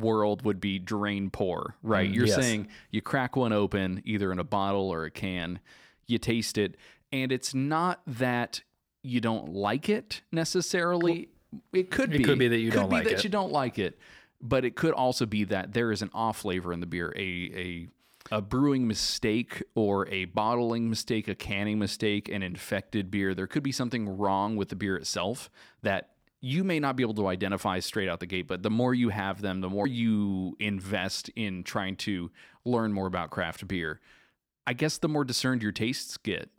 world would be drain pour, right? Mm, You're yes. saying you crack one open, either in a bottle or a can, you taste it. And it's not that you don't like it necessarily. It could be, it could be that you could don't be like that it. You don't like it. But it could also be that there is an off flavor in the beer, a, a, a brewing mistake or a bottling mistake, a canning mistake, an infected beer. There could be something wrong with the beer itself that you may not be able to identify straight out the gate. But the more you have them, the more you invest in trying to learn more about craft beer. I guess the more discerned your tastes get,